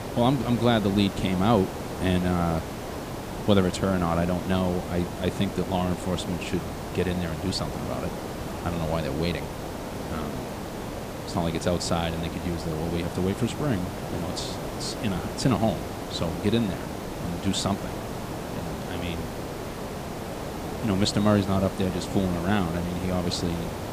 Well, I'm, I'm glad the lead came out, and uh, whether it's her or not, I don't know. I, I think that law enforcement should get in there and do something about it. I don't know why they're waiting. Um, it's not like it's outside, and they could use the well. We have to wait for spring. You know, it's it's in a it's in a home. So get in there and do something. And I mean, you know, Mister Murray's not up there just fooling around. I mean, he obviously.